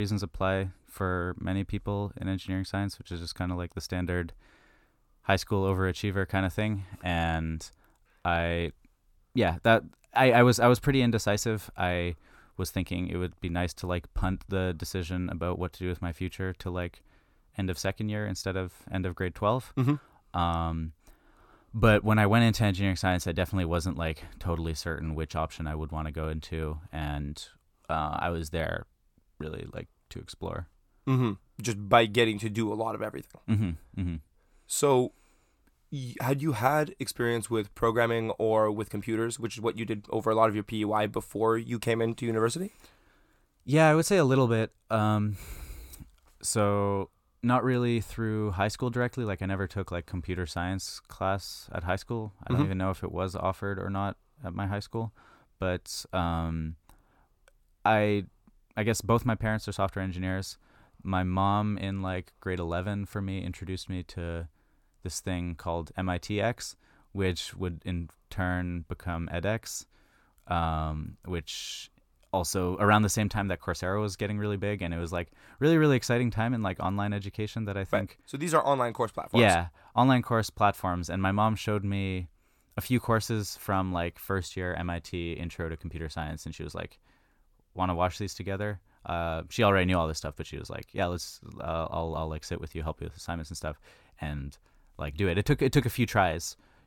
apply for many people in engineering science, which is just kind of like the standard high school overachiever kind of thing. And I, yeah, that I I was I was pretty indecisive. I was thinking it would be nice to like punt the decision about what to do with my future to like end of second year instead of end of grade 12 mm-hmm. um but when i went into engineering science i definitely wasn't like totally certain which option i would want to go into and uh i was there really like to explore mm-hmm. just by getting to do a lot of everything mm-hmm. Mm-hmm. so had you had experience with programming or with computers which is what you did over a lot of your pui before you came into university yeah i would say a little bit um, so not really through high school directly like i never took like computer science class at high school i mm-hmm. don't even know if it was offered or not at my high school but um, I, i guess both my parents are software engineers my mom in like grade 11 for me introduced me to this thing called mitx, which would in turn become edx, um, which also around the same time that coursera was getting really big and it was like really, really exciting time in like online education that i think right. so these are online course platforms. yeah. online course platforms and my mom showed me a few courses from like first year mit intro to computer science and she was like want to watch these together. Uh, she already knew all this stuff but she was like yeah let's uh, I'll, I'll like sit with you help you with assignments and stuff and like do it it took it took a few tries